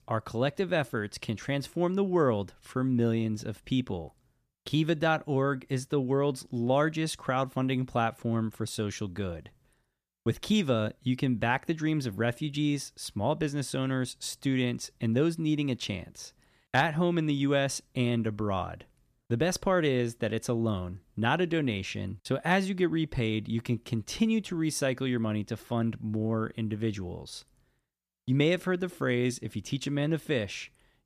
our collective efforts can transform the world for millions of people. Kiva.org is the world's largest crowdfunding platform for social good. With Kiva, you can back the dreams of refugees, small business owners, students, and those needing a chance, at home in the US and abroad. The best part is that it's a loan, not a donation. So, as you get repaid, you can continue to recycle your money to fund more individuals. You may have heard the phrase if you teach a man to fish,